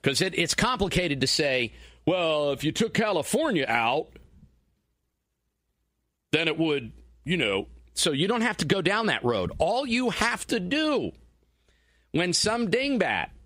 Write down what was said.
it's complicated to say, well, if you took California out, then it would, you know. So you don't have to go down that road. All you have to do when some dingbat